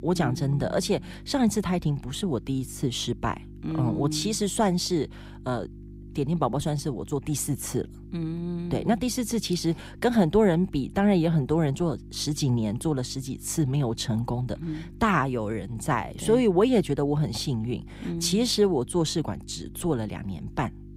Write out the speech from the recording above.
我讲真的，嗯、而且上一次胎停不是我第一次失败，嗯，嗯我其实算是呃，点点宝宝算是我做第四次了，嗯，对，那第四次其实跟很多人比，当然也很多人做十几年做了十几次没有成功的，大有人在，嗯、所以我也觉得我很幸运、嗯。其实我做试管只做了两年半。